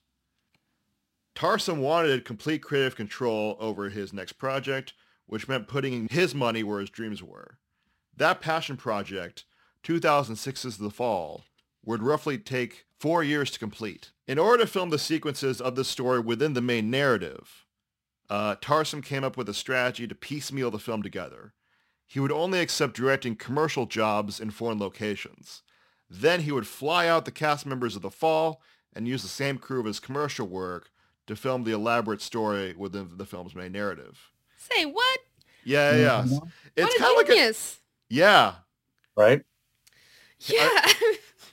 Tarson wanted complete creative control over his next project, which meant putting his money where his dreams were. That passion project, 2006 is the fall, would roughly take Four years to complete. In order to film the sequences of the story within the main narrative, uh, Tarsum came up with a strategy to piecemeal the film together. He would only accept directing commercial jobs in foreign locations. Then he would fly out the cast members of the fall and use the same crew of his commercial work to film the elaborate story within the film's main narrative. Say what? Yeah, yeah. yeah. Mm-hmm. It's kind of it like is? a. Yeah, right. Yeah. I...